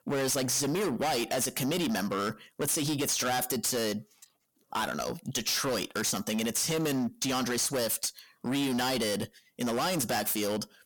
Whereas, like, Zamir White as a committee member, let's say he gets drafted to, I don't know, Detroit or something, and it's him and DeAndre Swift reunited in the Lions backfield,